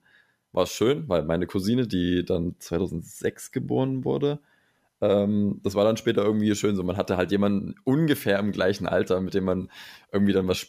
war es schön, weil meine Cousine, die dann 2006 geboren wurde, ähm, das war dann später irgendwie schön. So, man hatte halt jemanden ungefähr im gleichen Alter, mit dem man irgendwie dann was